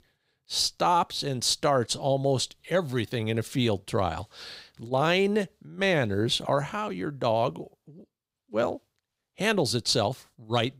stops and starts almost everything in a field trial. Line manners are how your dog, well, handles itself right